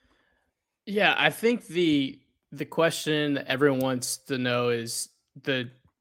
Yeah, I think the the question that everyone wants to know is the